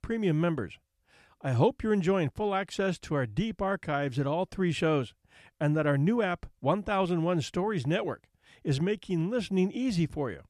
premium members. I hope you're enjoying full access to our deep archives at all three shows and that our new app, 1001 Stories Network, is making listening easy for you.